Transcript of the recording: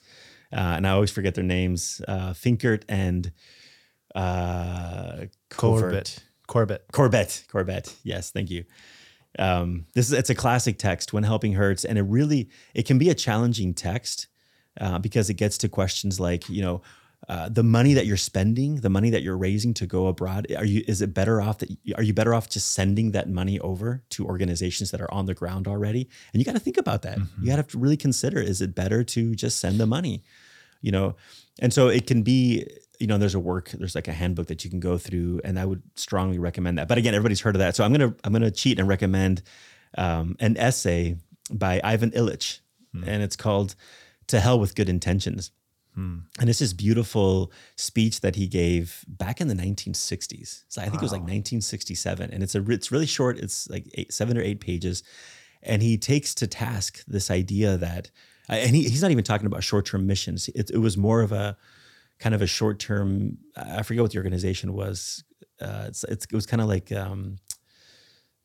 and I always forget their names: uh, Finkert and uh, Corbett. Corbett. Corbett. Corbett. Yes, thank you. Um, this is it's a classic text. When Helping Hurts, and it really it can be a challenging text uh, because it gets to questions like you know. Uh, the money that you're spending, the money that you're raising to go abroad, are you is it better off that you, are you better off just sending that money over to organizations that are on the ground already? And you got to think about that. Mm-hmm. You got to really consider is it better to just send the money, you know? And so it can be, you know, there's a work, there's like a handbook that you can go through, and I would strongly recommend that. But again, everybody's heard of that, so I'm gonna I'm gonna cheat and recommend um, an essay by Ivan Illich, mm-hmm. and it's called "To Hell with Good Intentions." And it's this beautiful speech that he gave back in the 1960s. So I think wow. it was like 1967 and it's a, it's really short. It's like eight, seven or eight pages. And he takes to task this idea that, and he, he's not even talking about short-term missions. It, it was more of a kind of a short-term, I forget what the organization was. Uh, it's, it's, it was kind of like um,